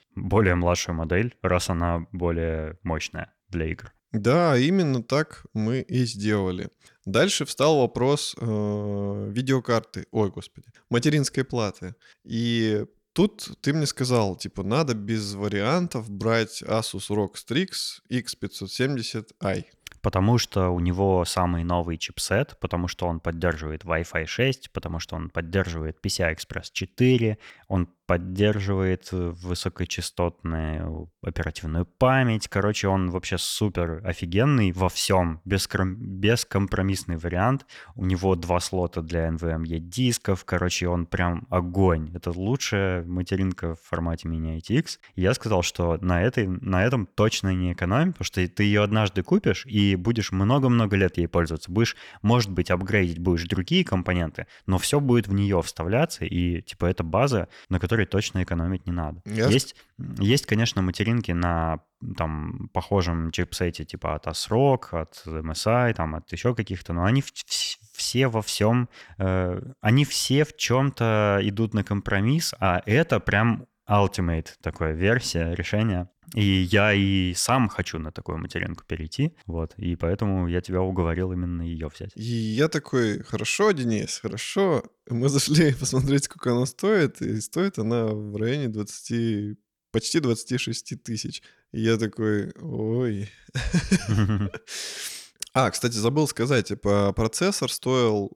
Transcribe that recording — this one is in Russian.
более младшую модель, раз она более мощная для игр. Да, именно так мы и сделали. Дальше встал вопрос э, видеокарты, ой, господи, материнской платы. И тут ты мне сказал, типа, надо без вариантов брать Asus ROG Strix X570i. Потому что у него самый новый чипсет, потому что он поддерживает Wi-Fi 6, потому что он поддерживает PCI-Express 4, он поддерживает высокочастотную оперативную память. Короче, он вообще супер офигенный во всем. Бескомпромиссный вариант. У него два слота для NVMe дисков. Короче, он прям огонь. Это лучшая материнка в формате Mini-ITX. Я сказал, что на, этой, на этом точно не экономим, потому что ты ее однажды купишь и будешь много-много лет ей пользоваться. Будешь, может быть, апгрейдить, будешь другие компоненты, но все будет в нее вставляться и, типа, это база, на которой точно экономить не надо Яск. есть есть конечно материнки на там похожем чипсете типа от Asrock от MSI там от еще каких-то но они в, в, все во всем э, они все в чем-то идут на компромисс а это прям ultimate такая версия решения. И я и сам хочу на такую материнку перейти, вот, и поэтому я тебя уговорил именно ее взять. И я такой, хорошо, Денис, хорошо, мы зашли посмотреть, сколько она стоит, и стоит она в районе 20... Почти 26 тысяч. И я такой, ой. А, кстати, забыл сказать, типа, процессор стоил